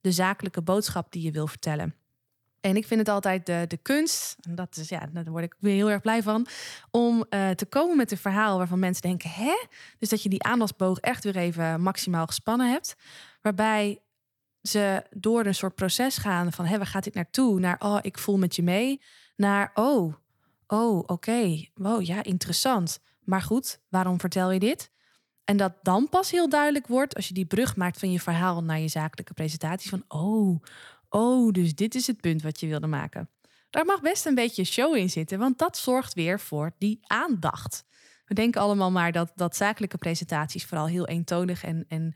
de zakelijke boodschap die je wil vertellen. En ik vind het altijd de, de kunst, en daar ja, word ik weer heel erg blij van, om uh, te komen met een verhaal waarvan mensen denken: hè? Dus dat je die aandachtsboog echt weer even maximaal gespannen hebt. Waarbij ze door een soort proces gaan: van hè, waar gaat dit naartoe? Naar oh, ik voel met je mee. Naar oh, oh, oké. Okay. Wow, ja, interessant. Maar goed, waarom vertel je dit? En dat dan pas heel duidelijk wordt als je die brug maakt van je verhaal naar je zakelijke presentatie: van oh. Oh, dus dit is het punt wat je wilde maken. Daar mag best een beetje show in zitten. Want dat zorgt weer voor die aandacht. We denken allemaal maar dat, dat zakelijke presentaties... vooral heel eentonig en, en